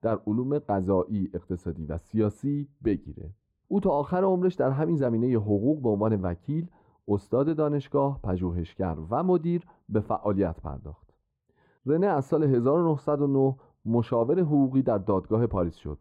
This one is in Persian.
در علوم قضایی اقتصادی و سیاسی بگیره او تا آخر عمرش در همین زمینه حقوق به عنوان وکیل استاد دانشگاه، پژوهشگر و مدیر به فعالیت پرداخت رنه از سال 1909 مشاور حقوقی در دادگاه پاریس شد